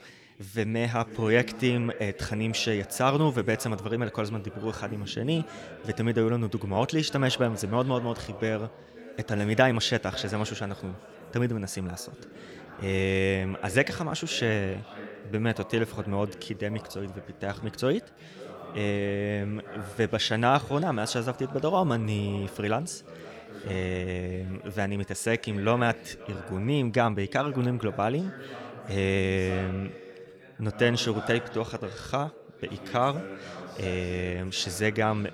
ומהפרויקטים, תכנים שיצרנו, ובעצם הדברים האלה כל הזמן דיברו אחד עם השני, ותמיד היו לנו דוגמאות להשתמש בהם, וזה מאוד מאוד מאוד חיבר את הלמידה עם השטח, שזה משהו שאנחנו תמיד מנסים לעשות. אז זה ככה משהו שבאמת אותי לפחות מאוד קידם מקצועית ופיתח מקצועית. ובשנה האחרונה, מאז שעזבתי את בדרום, אני פרילנס. ואני מתעסק עם לא מעט ארגונים, גם בעיקר ארגונים גלובליים, נותן שירותי פיתוח הדרכה בעיקר, שזה גם